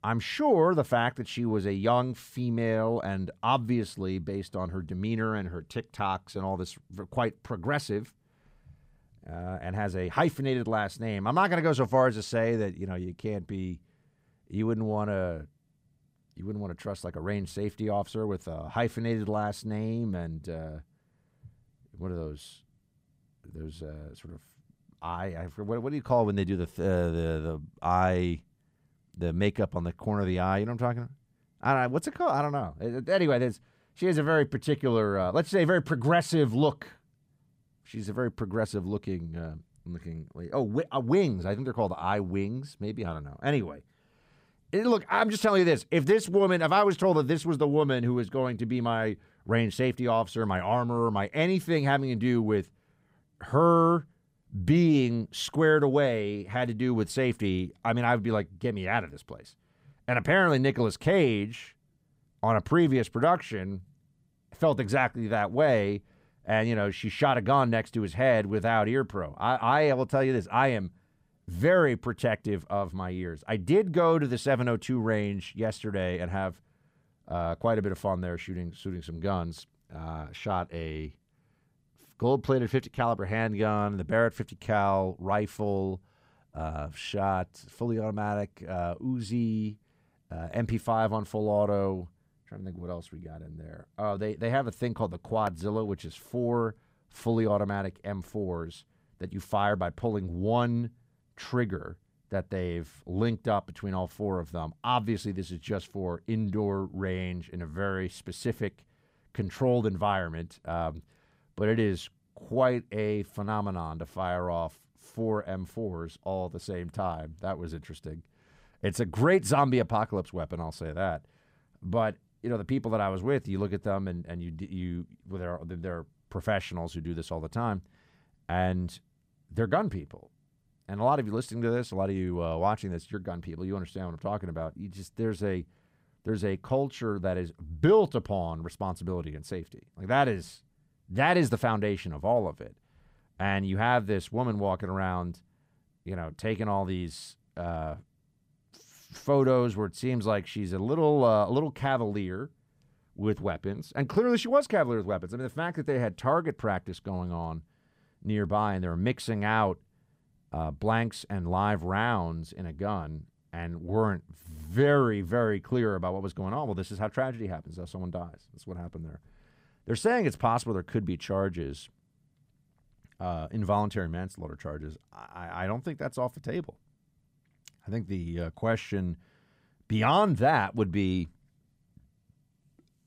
i'm sure the fact that she was a young female and obviously based on her demeanor and her tiktoks and all this quite progressive uh, and has a hyphenated last name i'm not going to go so far as to say that you know you can't be you wouldn't want to you wouldn't want to trust like a range safety officer with a hyphenated last name and uh, what are those those uh, sort of i what, what do you call when they do the uh, the the i the makeup on the corner of the eye, you know what I'm talking about? I don't know. What's it called? I don't know. Anyway, there's, she has a very particular, uh, let's say, a very progressive look. She's a very progressive looking. Uh, looking like, oh, w- uh, wings. I think they're called eye wings. Maybe. I don't know. Anyway, it, look, I'm just telling you this. If this woman, if I was told that this was the woman who was going to be my range safety officer, my armor, my anything having to do with her... Being squared away had to do with safety. I mean, I would be like, get me out of this place. And apparently, Nicolas Cage on a previous production felt exactly that way. And, you know, she shot a gun next to his head without ear pro. I, I will tell you this I am very protective of my ears. I did go to the 702 range yesterday and have uh, quite a bit of fun there shooting, shooting some guns. Uh, shot a. Gold-plated 50-caliber handgun, the Barrett 50-cal rifle, uh, shot fully automatic uh, Uzi, uh, MP5 on full auto. I'm trying to think what else we got in there. Uh, they they have a thing called the Quadzilla, which is four fully automatic M4s that you fire by pulling one trigger that they've linked up between all four of them. Obviously, this is just for indoor range in a very specific controlled environment. Um, but it is quite a phenomenon to fire off 4 M4s all at the same time that was interesting it's a great zombie apocalypse weapon i'll say that but you know the people that i was with you look at them and and you you well, they're they're are professionals who do this all the time and they're gun people and a lot of you listening to this a lot of you uh, watching this you're gun people you understand what i'm talking about you just there's a there's a culture that is built upon responsibility and safety like that is that is the foundation of all of it, and you have this woman walking around, you know, taking all these uh, photos where it seems like she's a little uh, a little cavalier with weapons, and clearly she was cavalier with weapons. I mean, the fact that they had target practice going on nearby and they were mixing out uh, blanks and live rounds in a gun and weren't very very clear about what was going on. Well, this is how tragedy happens. How someone dies. That's what happened there. They're saying it's possible there could be charges, uh, involuntary manslaughter charges. I, I don't think that's off the table. I think the uh, question beyond that would be: